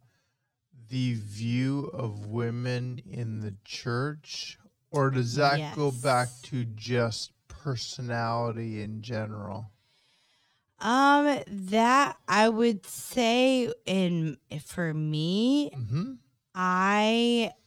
the view of women in the church or does that yes. go back to just personality in general? Um, that I would say in, for me, mm-hmm. I,